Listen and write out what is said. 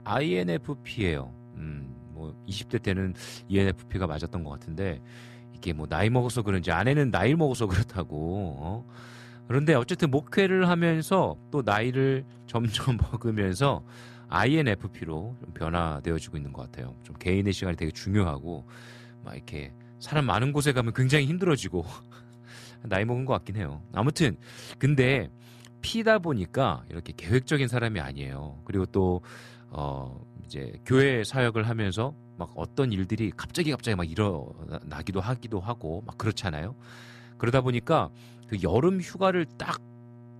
INFP에요. 음, 뭐, 20대 때는 ENFP가 맞았던 것 같은데, 이게 뭐, 나이 먹어서 그런지, 아내는 나이 먹어서 그렇다고, 어. 그런데 어쨌든 목회를 하면서 또 나이를 점점 먹으면서, INFP로 좀 변화되어지고 있는 것 같아요. 좀 개인의 시간이 되게 중요하고, 막 이렇게 사람 많은 곳에 가면 굉장히 힘들어지고, 나이 먹은 것 같긴 해요. 아무튼, 근데 피다 보니까 이렇게 계획적인 사람이 아니에요. 그리고 또, 어, 이제 교회 사역을 하면서 막 어떤 일들이 갑자기 갑자기 막 일어나기도 하기도 하고, 막 그렇잖아요. 그러다 보니까 그 여름 휴가를 딱